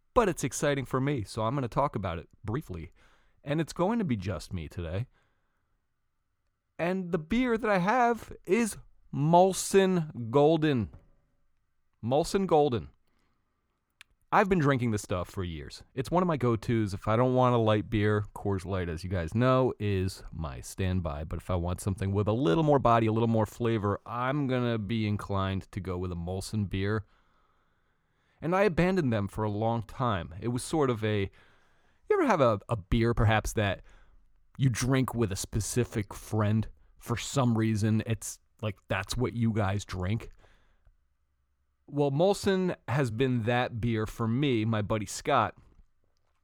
But it's exciting for me, so I'm going to talk about it briefly. And it's going to be just me today. And the beer that I have is Molson Golden. Molson Golden. I've been drinking this stuff for years. It's one of my go tos. If I don't want a light beer, Coors Light, as you guys know, is my standby. But if I want something with a little more body, a little more flavor, I'm going to be inclined to go with a Molson beer. And I abandoned them for a long time. It was sort of a you ever have a, a beer, perhaps, that you drink with a specific friend? For some reason, it's like that's what you guys drink. Well, Molson has been that beer for me. My buddy Scott,